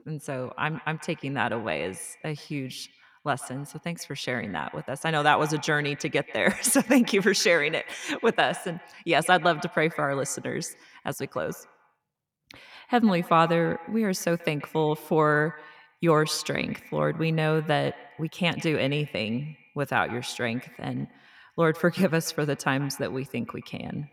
and so I'm I'm taking that away as a huge lesson. So thanks for sharing that with us. I know that was a journey to get there. So thank you for sharing it with us. And yes, I'd love to pray for our listeners as we close. Heavenly Father, we are so thankful for your strength, Lord. We know that we can't do anything. Without your strength. And Lord, forgive us for the times that we think we can.